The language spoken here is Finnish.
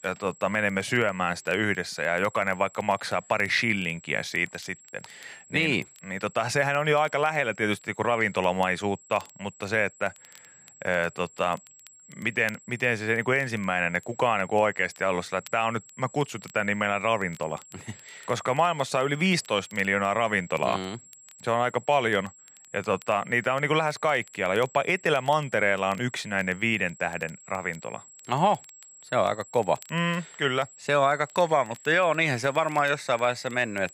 ja tota, menemme syömään sitä yhdessä, ja jokainen vaikka maksaa pari shillinkiä siitä sitten. Niin. Niin, niin tota, sehän on jo aika lähellä tietysti kun ravintolamaisuutta, mutta se, että ää, tota, miten, miten se, se niin kuin ensimmäinen, kuka niin on oikeasti ollut sillä, että mä kutsun tätä nimellä ravintola, koska maailmassa on yli 15 miljoonaa ravintolaa. Mm. Se on aika paljon, ja tota, niitä on niin kuin lähes kaikkialla. Jopa Etelä-Mantereella on yksi viiden tähden ravintola. Oho. Se on aika kova. Mm, kyllä. Se on aika kova, mutta joo, niinhän se on varmaan jossain vaiheessa mennyt,